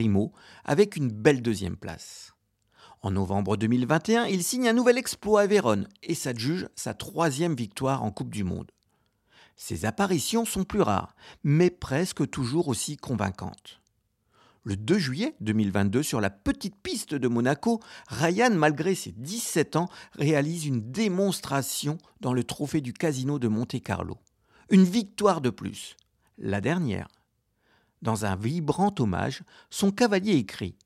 avec une belle deuxième place. En novembre 2021, il signe un nouvel exploit à Vérone et s'adjuge sa troisième victoire en Coupe du Monde. Ses apparitions sont plus rares, mais presque toujours aussi convaincantes. Le 2 juillet 2022, sur la petite piste de Monaco, Ryan, malgré ses 17 ans, réalise une démonstration dans le trophée du Casino de Monte-Carlo. Une victoire de plus! la dernière. Dans un vibrant hommage, son cavalier écrit.